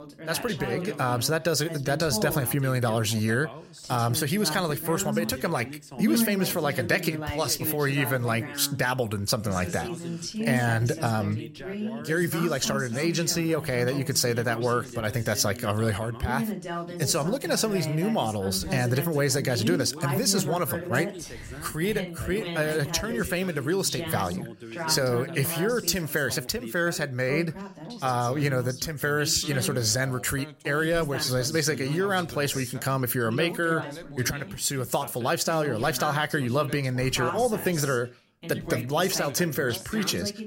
that's pretty big. Um, so that does, that does definitely a few million dollars a year. Um, so he was kind of the first one, but it took him like, he was famous for like a decade plus before he even like dabbled in something like that. And, um, Gary Vee like started an agency. Okay. That you could say that that worked, but I think that's like a really hard path. And so I'm looking at some of these new models and the different ways that guys are doing this, and this is one of them, right? Create, create, a, uh, turn your fame into real estate value. So if you're Tim Ferriss, if Tim Ferriss had made, uh, you know, the Tim Ferriss, you know, sort of Zen retreat area, which is basically like a year-round place where you can come if you're a maker, you're trying to pursue a thoughtful lifestyle, you're a lifestyle hacker, you love being in nature, all the things that are that the lifestyle Tim Ferriss preaches,